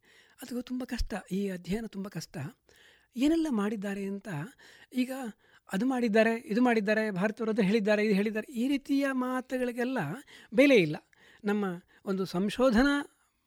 ಅದು ತುಂಬ ಕಷ್ಟ ಈ ಅಧ್ಯಯನ ತುಂಬ ಕಷ್ಟ ಏನೆಲ್ಲ ಮಾಡಿದ್ದಾರೆ ಅಂತ ಈಗ ಅದು ಮಾಡಿದ್ದಾರೆ ಇದು ಮಾಡಿದ್ದಾರೆ ಭಾರತೀಯವರದ್ದು ಹೇಳಿದ್ದಾರೆ ಇದು ಹೇಳಿದ್ದಾರೆ ಈ ರೀತಿಯ ಮಾತುಗಳಿಗೆಲ್ಲ ಬೆಲೆ ಇಲ್ಲ ನಮ್ಮ ಒಂದು ಸಂಶೋಧನಾ